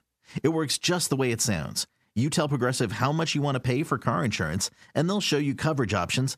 It works just the way it sounds. You tell Progressive how much you want to pay for car insurance, and they'll show you coverage options